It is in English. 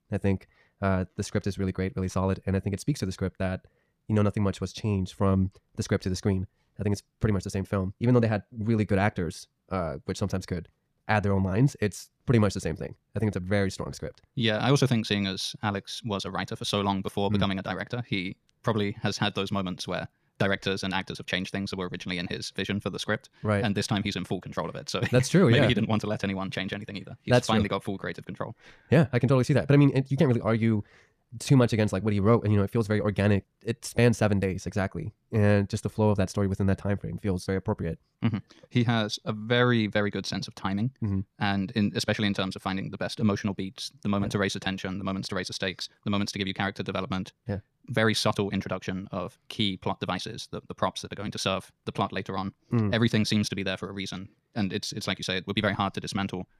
I think uh, the script is really great, really solid, and I think it speaks to the script that. You know, nothing much was changed from the script to the screen. I think it's pretty much the same film. Even though they had really good actors, uh, which sometimes could add their own lines, it's pretty much the same thing. I think it's a very strong script. Yeah. I also think seeing as Alex was a writer for so long before mm. becoming a director, he probably has had those moments where directors and actors have changed things that were originally in his vision for the script. Right. And this time he's in full control of it. So That's true. maybe yeah. he didn't want to let anyone change anything either. He's That's finally true. got full creative control. Yeah, I can totally see that. But I mean it, you can't really argue too much against like what he wrote. And you know, it feels very organic. It spans seven days exactly. And just the flow of that story within that time frame feels very appropriate. Mm-hmm. He has a very, very good sense of timing mm-hmm. and in especially in terms of finding the best emotional beats, the moment yeah. to raise attention, the moments to raise the stakes, the moments to give you character development. Yeah. Very subtle introduction of key plot devices, the the props that are going to serve the plot later on. Mm. Everything seems to be there for a reason. And it's it's like you say, it would be very hard to dismantle